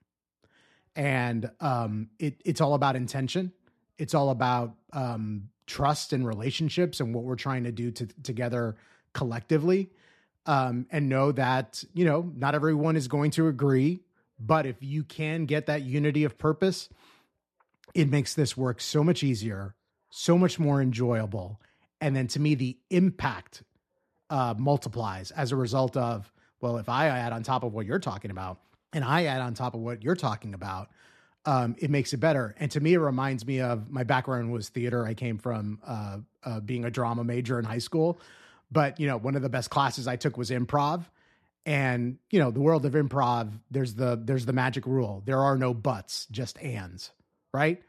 And um, it, it's all about intention, it's all about um, trust and relationships and what we're trying to do to, together collectively. Um, and know that you know not everyone is going to agree but if you can get that unity of purpose it makes this work so much easier so much more enjoyable and then to me the impact uh multiplies as a result of well if i add on top of what you're talking about and i add on top of what you're talking about um it makes it better and to me it reminds me of my background was theater i came from uh, uh being a drama major in high school but you know, one of the best classes I took was improv, and you know the world of improv. There's the there's the magic rule: there are no buts, just ands. Right?